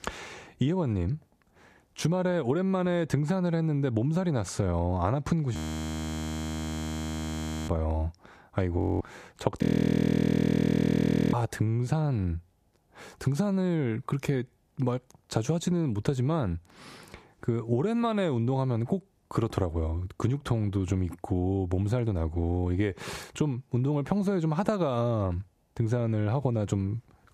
이혜원님, 주말에 오랜만에 등산을 했는데 몸살이 났어요. 안 아픈 곳이 봐요. 아이고, 적대는 등산. 등산을 그렇게 뭐 자주 하지는 못하지만, 그, 오랜만에 운동하면 꼭 그렇더라고요. 근육통도 좀 있고, 몸살도 나고, 이게 좀 운동을 평소에 좀 하다가 등산을 하거나 좀,